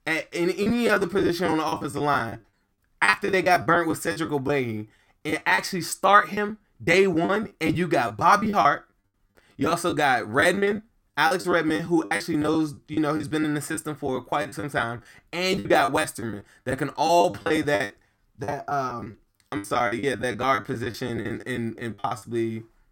at, in any other position on the offensive line after they got burnt with cedric o'blaine and actually start him day one and you got bobby hart you also got redman alex redman who actually knows you know he's been in the system for quite some time and you got westerman that can all play that that um i'm sorry yeah that guard position and and, and possibly